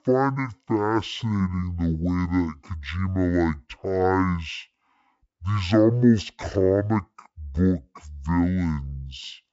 it fascinating the way that Kojima like ties these almost comic book villains